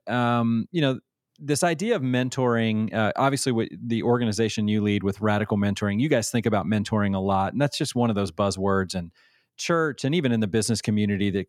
um you know this idea of mentoring uh, obviously with the organization you lead with radical mentoring you guys think about mentoring a lot and that's just one of those buzzwords and church and even in the business community that